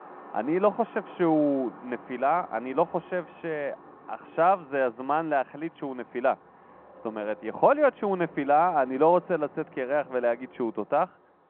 אני לא חושב שהוא נפילה, אני לא חושב שעכשיו זה הזמן להחליט שהוא נפילה. זאת אומרת, יכול להיות שהוא נפילה, אני לא רוצה לצאת כרח ולהגיד שהוא תותח,